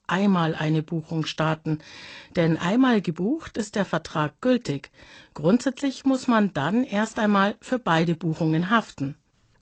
einmal eine Buchung starten. Denn einmal gebucht ist der Vertrag gültig. Grundsätzlich muss man dann erst einmal für beide Buchungen haften.